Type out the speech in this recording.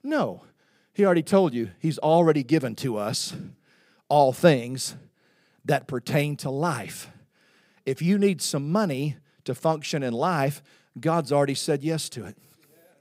No. He already told you, He's already given to us all things that pertain to life. If you need some money to function in life, God's already said yes to it.